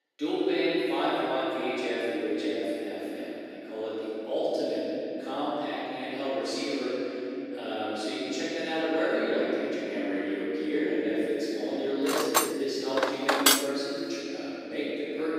dual band five watt VHF UHF FM. They call it the ultimate compact handheld receiver. Um, so you can check that out at wherever you like to get your ham radio gear. And if it's on your list, if this helped you make the person uh, make the